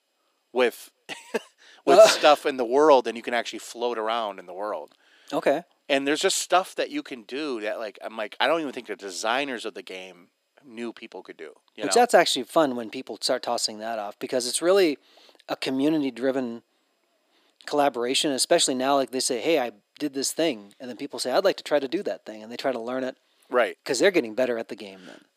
with with stuff in the world and you can actually float around in the world okay and there's just stuff that you can do that like i'm like i don't even think the designers of the game knew people could do you which know? that's actually fun when people start tossing that off because it's really a community driven collaboration especially now like they say hey i did this thing and then people say i'd like to try to do that thing and they try to learn it right because they're getting better at the game then